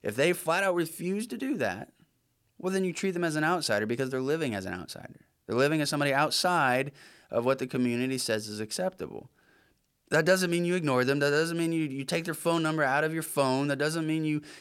if they flat out refuse to do that, well then you treat them as an outsider because they're living as an outsider. they're living as somebody outside of what the community says is acceptable. that doesn't mean you ignore them. that doesn't mean you, you take their phone number out of your phone. that doesn't mean you,